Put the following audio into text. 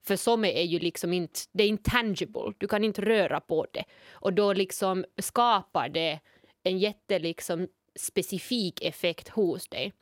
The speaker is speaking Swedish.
För som är ju liksom inte det är intangible. Du kan inte röra på det. Och Då liksom skapar det en jätte, liksom, specifik effekt hos dig.